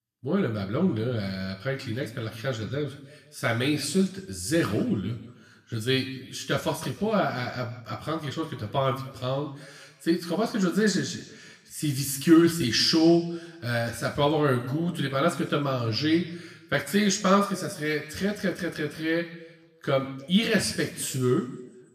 Moi, là, ma blonde, après un Kleenex, elle leur de dedans. Ça m'insulte zéro, là. Je veux dire, je te forcerai pas à, à, à prendre quelque chose que tu n'as pas envie de prendre. Tu, sais, tu comprends ce que je veux dire? Je, je, c'est visqueux, c'est chaud, euh, ça peut avoir un goût, tout dépend de ce que tu as mangé. Fait que, tu sais, je pense que ça serait très, très, très, très, très comme irrespectueux